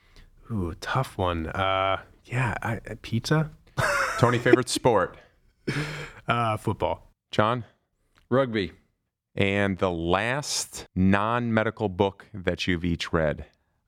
tough one. Uh, yeah, I, uh, pizza. Tony' favorite sport? uh, football. John? Rugby. And the last non medical book that you've each read?